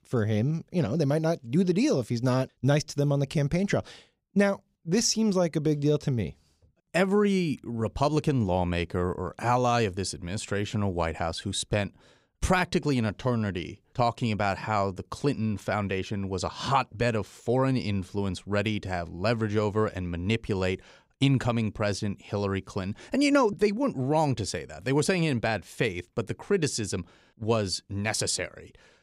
for him you know they might not do the deal if he's not nice to them on the campaign trail. Now this seems like a big deal to me. Every Republican lawmaker or ally of this administration or White House who spent Practically an eternity talking about how the Clinton Foundation was a hotbed of foreign influence ready to have leverage over and manipulate incoming president Hillary Clinton. And you know, they weren't wrong to say that. They were saying it in bad faith, but the criticism was necessary.